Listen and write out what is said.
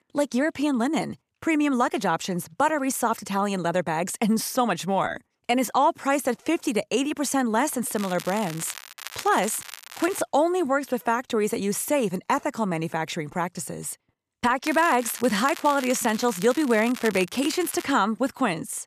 like European linen, premium luggage options, buttery soft Italian leather bags, and so much more. And is all priced at 50 to 80% less than similar brands. Plus, quince only works with factories that use safe and ethical manufacturing practices pack your bags with high quality essentials you'll be wearing for vacations to come with quince